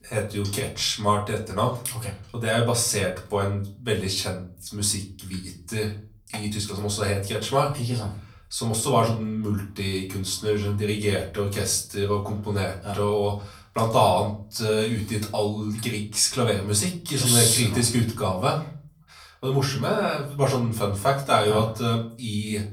heter jo Kretschmart i etternavn. Okay. Og det er jo basert på en veldig kjent musikkviter. I Tyskland, som også er het Gretschmar. Sånn. Som også var sånn multikunstner, som dirigerte orkester og komponerte ja. og blant annet uh, utgitt all Griegs klavermusikk i yes, sånn kritisk utgave. Og det morsomme, bare sånn fun fact, er jo ja. at uh, i